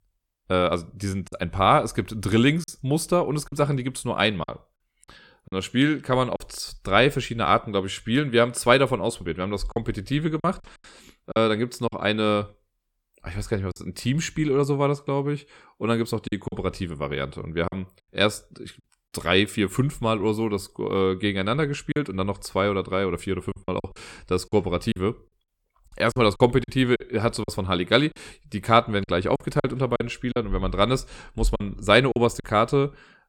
also die sind ein Paar. Es gibt Drillingsmuster und es gibt Sachen, die gibt es nur einmal. Und das Spiel kann man auf drei verschiedene Arten, glaube ich, spielen. Wir haben zwei davon ausprobiert. Wir haben das Kompetitive gemacht. Äh, dann gibt es noch eine, ich weiß gar nicht was, das, ein Teamspiel oder so war das, glaube ich. Und dann gibt es noch die Kooperative-Variante. Und wir haben erst drei, vier, fünf Mal oder so das äh, gegeneinander gespielt. Und dann noch zwei oder drei oder vier oder fünf Mal auch das Kooperative. Erstmal das Kompetitive hat sowas von Halligalli. Die Karten werden gleich aufgeteilt unter beiden Spielern. Und wenn man dran ist, muss man seine oberste Karte...